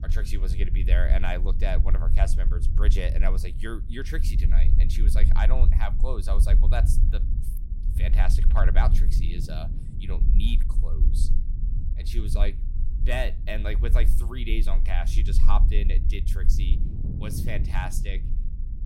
our Trixie wasn't going to be there. And I looked at one of our cast members, Bridget, and I was like, You're you're Trixie tonight. And she was like, I don't have clothes. I was like, Well, that's the f- fantastic part about Trixie, is uh you don't need clothes. And she was like, "Bet, and like with like three days on cast, she just hopped in, did Trixie was fantastic